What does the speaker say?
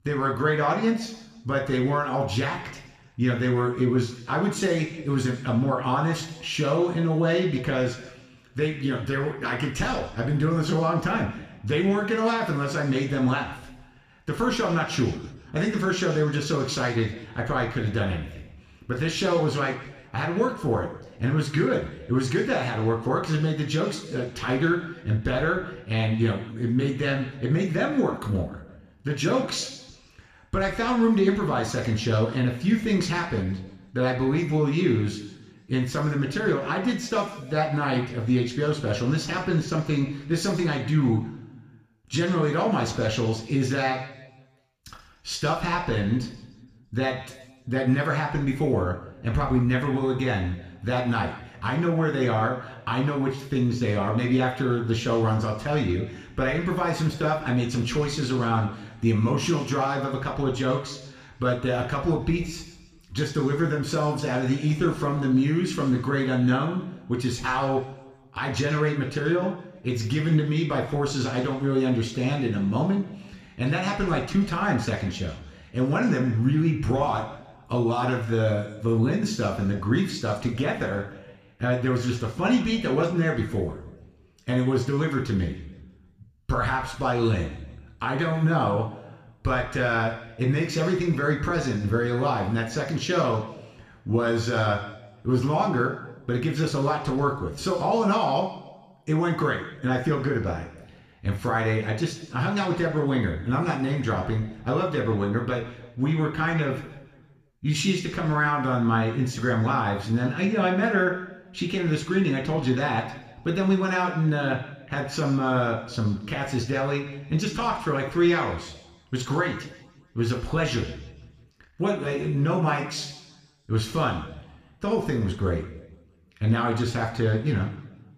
They were a great audience, but they weren't all jacked. You know, they were. It was. I would say it was an, a more honest show in a way because they. You know, there. I could tell. I've been doing this a long time. They weren't going to laugh unless I made them laugh. The first show, I'm not sure. I think the first show they were just so excited. I probably could have done anything. But this show it was like I had to work for it and it was good. It was good that I had to work for it because it made the jokes uh, tighter and better and you know it made them it made them work more. The jokes. But I found room to improvise second show and a few things happened that I believe we will use in some of the material. I did stuff that night of the HBO special and this happens something this is something I do generally at all my specials is that stuff happened that that never happened before and probably never will again that night. I know where they are. I know which things they are. Maybe after the show runs, I'll tell you. But I improvised some stuff. I made some choices around the emotional drive of a couple of jokes. But a couple of beats just deliver themselves out of the ether from the muse, from the great unknown, which is how I generate material. It's given to me by forces I don't really understand in a moment. And that happened like two times, second show. And one of them really brought. A lot of the, the Lynn stuff and the grief stuff together. Uh, there was just a funny beat that wasn't there before, and it was delivered to me, perhaps by Lynn. I don't know, but uh, it makes everything very present and very alive. And that second show was, uh, it was longer, but it gives us a lot to work with. So, all in all, it went great, and I feel good about it. And Friday, I just I hung out with Deborah Winger, and I'm not name dropping. I love Deborah Winger, but we were kind of. She used to come around on my Instagram lives, and then you know I met her. She came to the screening. I told you that, but then we went out and uh, had some uh, some Katz's Deli and just talked for like three hours. It was great. It was a pleasure. What like, no mics? It was fun. The whole thing was great. And now I just have to you know